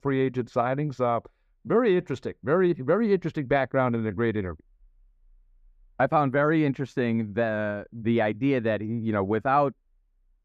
free agent signings. Uh, very interesting very very interesting background in the great interview i found very interesting the the idea that he, you know without